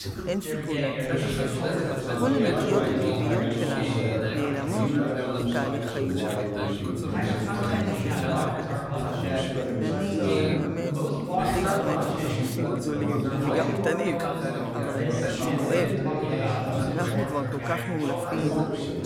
אין סיכוי להצליח. כל הנטיות הטבעיות שלנו נעלמות בתהליך האילוף הזה. וכאן הפספוס הגדול. ואני, האמת, די שונאת פספוסים גדולים וגם קטנים, אבל זה כואב. אנחנו כבר כל כך מאולפים,